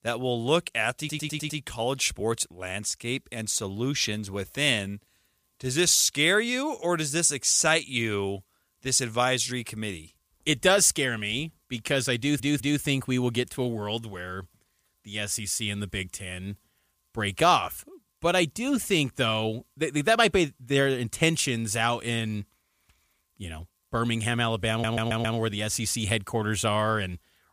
that will look at the college sports landscape and solutions within does this scare you or does this excite you this advisory committee it does scare me because i do think we will get to a world where the sec and the big 10 break off but i do think though that that might be their intentions out in you know birmingham alabama where the sec headquarters are and